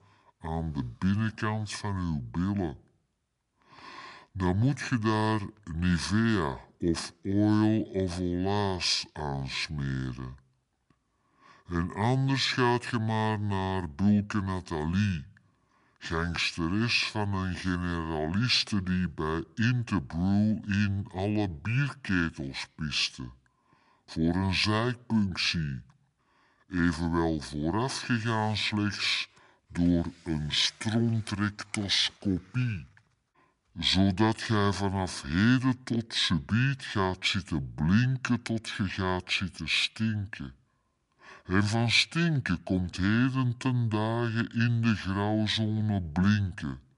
aan de binnenkant van uw billen. Dan moet je daar Nivea of Oil of Olaas aansmeren. En anders gaat je maar naar Bulke Nathalie, is van een generaliste die bij Interbrew in alle bierketels piste. Voor een zijpunctie, Evenwel voorafgegaan slechts door een strontrectoscopie Zodat jij vanaf heden tot subiet gaat zitten blinken tot je gaat zitten stinken. En van stinken komt heden ten dagen in de grauwzone blinken.